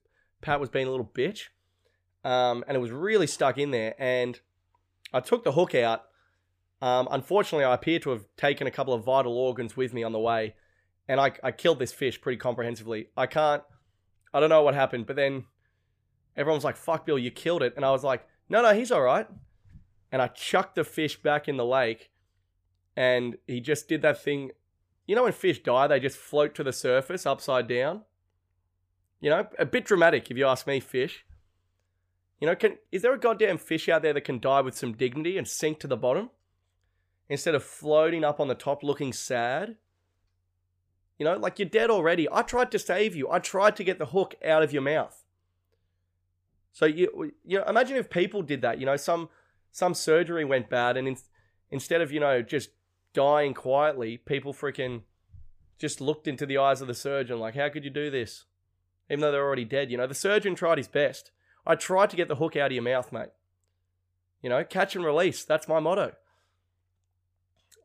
pat was being a little bitch um, and it was really stuck in there and i took the hook out um, unfortunately i appear to have taken a couple of vital organs with me on the way and I, I killed this fish pretty comprehensively i can't i don't know what happened but then everyone was like fuck bill you killed it and i was like no no he's all right and i chucked the fish back in the lake and he just did that thing you know when fish die they just float to the surface upside down you know a bit dramatic if you ask me fish you know can is there a goddamn fish out there that can die with some dignity and sink to the bottom instead of floating up on the top looking sad you know like you're dead already i tried to save you i tried to get the hook out of your mouth so you you know, imagine if people did that you know some some surgery went bad and in, instead of you know just dying quietly people freaking just looked into the eyes of the surgeon like how could you do this even though they're already dead you know the surgeon tried his best i tried to get the hook out of your mouth mate you know catch and release that's my motto